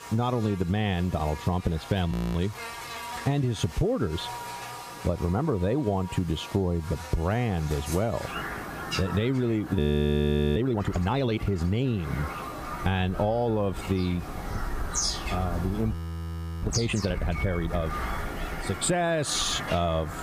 not only the man Donald Trump and his family and his supporters, but remember they want to destroy the brand as well. They really, they really want to annihilate his name and all of the. Uh, the implications that it had carried of success of